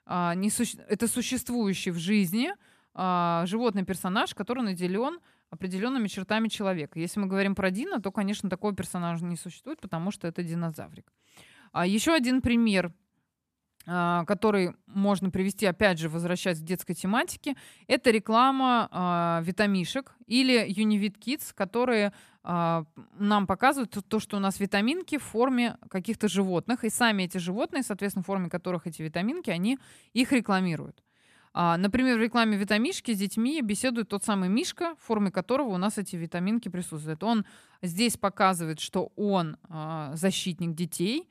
не суще, это существующий в жизни ⁇ животный персонаж, который наделен определенными чертами человека. Если мы говорим про Дина, то, конечно, такого персонажа не существует, потому что это динозаврик. А еще один пример, который можно привести, опять же, возвращаясь к детской тематике, это реклама а, витамишек или Univit Kids, которые а, нам показывают то, что у нас витаминки в форме каких-то животных, и сами эти животные, соответственно, в форме которых эти витаминки, они их рекламируют. Например, в рекламе Витамишки с детьми беседует тот самый мишка, в форме которого у нас эти витаминки присутствуют. Он здесь показывает, что он защитник детей,